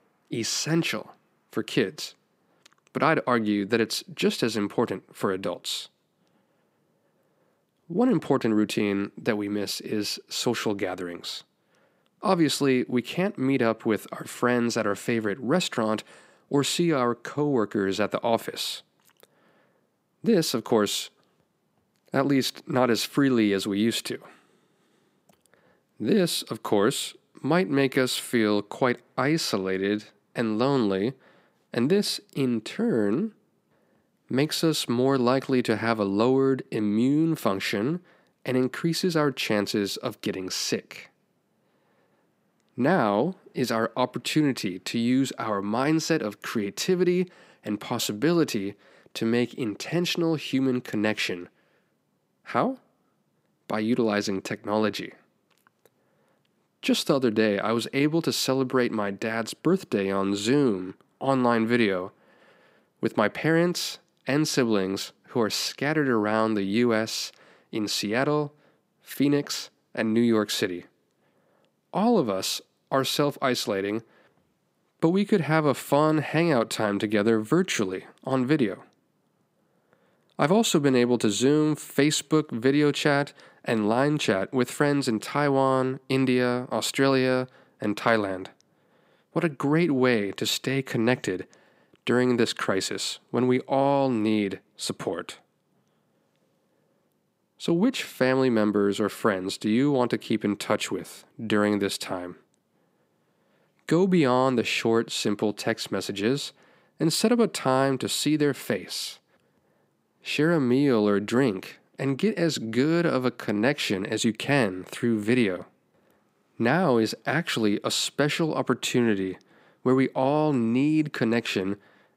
essential for kids, but I'd argue that it's just as important for adults. One important routine that we miss is social gatherings. Obviously, we can't meet up with our friends at our favorite restaurant or see our coworkers at the office. This, of course, at least not as freely as we used to. This, of course, might make us feel quite isolated and lonely, and this, in turn, makes us more likely to have a lowered immune function and increases our chances of getting sick. Now is our opportunity to use our mindset of creativity and possibility. To make intentional human connection. How? By utilizing technology. Just the other day, I was able to celebrate my dad's birthday on Zoom, online video, with my parents and siblings who are scattered around the US in Seattle, Phoenix, and New York City. All of us are self isolating, but we could have a fun hangout time together virtually on video. I've also been able to Zoom, Facebook, video chat, and Line chat with friends in Taiwan, India, Australia, and Thailand. What a great way to stay connected during this crisis when we all need support. So, which family members or friends do you want to keep in touch with during this time? Go beyond the short, simple text messages and set up a time to see their face. Share a meal or drink and get as good of a connection as you can through video. Now is actually a special opportunity where we all need connection